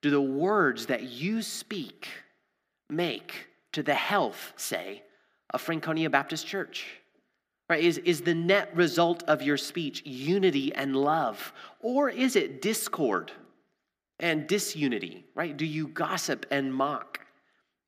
do the words that you speak make to the health, say, of Franconia Baptist Church? Right? Is, is the net result of your speech unity and love? Or is it discord and disunity? Right? Do you gossip and mock?